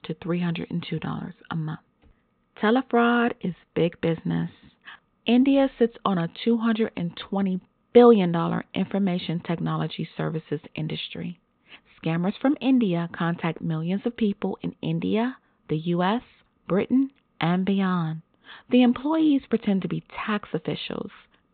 to three hundred and two dollars a month. Telefraud is big business. India sits on a two hundred and twenty billion dollar information technology services industry. Scammers from India contact millions of people in India, the US, Britain, and beyond. The employees pretend to be tax officials,